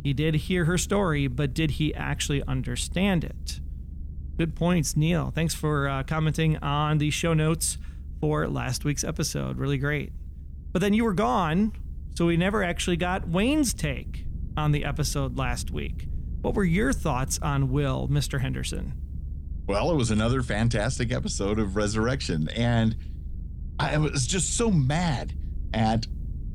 He did hear her story, but did he actually understand it? good points neil thanks for uh, commenting on the show notes for last week's episode really great but then you were gone so we never actually got wayne's take on the episode last week what were your thoughts on will mr henderson well it was another fantastic episode of resurrection and i was just so mad at